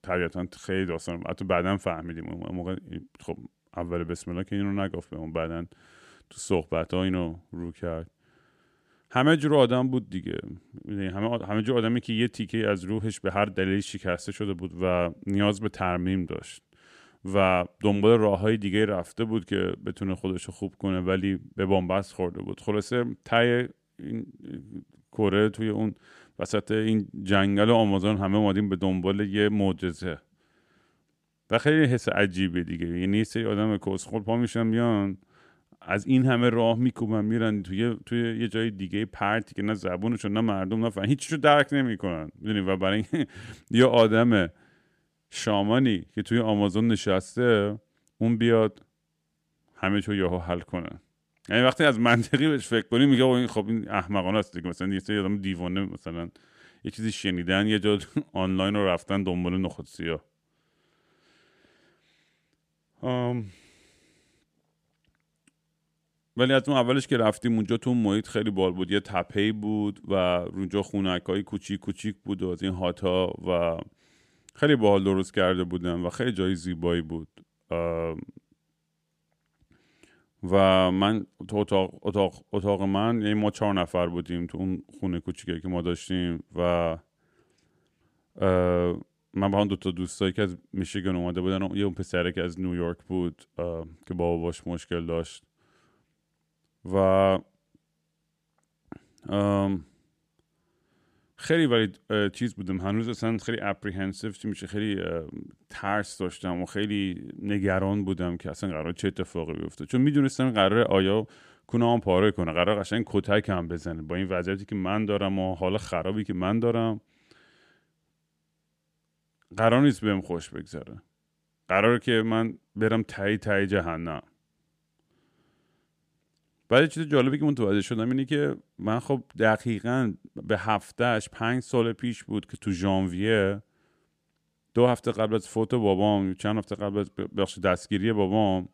طبیعتا خیلی داستان حتی بعدا فهمیدیم اون موقع خب اول بسم الله که اینو نگفت به اون بعدا تو صحبت ها اینو رو, رو کرد همه جور آدم بود دیگه همه جور آدمی که یه تیکه از روحش به هر دلیلی شکسته شده بود و نیاز به ترمیم داشت و دنبال راه های دیگه رفته بود که بتونه خودش رو خوب کنه ولی به بنبست خورده بود خلاصه تای این... کره توی اون وسط این جنگل آمازون همه اومدیم به دنبال یه معجزه و خیلی حس عجیبه دیگه یه نیست یه آدم کسخول پا میشن بیان از این همه راه میکوبن میرن توی, توی یه جای دیگه پرتی که نه زبونشون نه مردم نه هیچیشو هیچی درک نمیکنن یعنی و برای یه آدم شامانی که توی آمازون نشسته اون بیاد همه چو حل کنه یعنی وقتی از منطقی بهش فکر کنیم میگه او این خب این احمقانه است که مثلا یه آدم دیوانه مثلا یه چیزی شنیدن یه جا آنلاین رو رفتن دنبال نخود ولی از اون اولش که رفتیم اونجا تو محیط خیلی بال بود یه تپه بود و اونجا خونک های کوچیک کوچیک بود و از این هاتا و خیلی بال با درست کرده بودن و خیلی جای زیبایی بود آم. و من تو اتاق, اتاق, اتاق من یعنی ما چهار نفر بودیم تو اون خونه کوچیکی که ما داشتیم و من به هم دوتا دوستایی که از میشیگن اومده بودن یه اون پسره که از نیویورک بود که بابا مشکل داشت و خیلی ولی چیز بودم هنوز اصلا خیلی اپریهنسیو چی میشه خیلی ترس داشتم و خیلی نگران بودم که اصلا قرار چه اتفاقی بیفته چون میدونستم قرار آیا کنه هم پاره کنه قرار قشن کتک هم بزنه با این وضعیتی که من دارم و حال خرابی که من دارم قرار نیست بهم خوش بگذره قراره که من برم تایی تایی جهنم ولی چیز جالبی که متوجه شدم اینه که من خب دقیقا به هفتهش پنج سال پیش بود که تو ژانویه دو هفته قبل از فوت بابام چند هفته قبل از دستگیری بابام